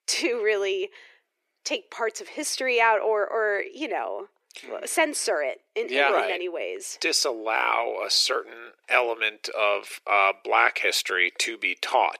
t- to really take parts of history out or or you know but. Censor it in, yeah, in, in many ways. I disallow a certain element of uh black history to be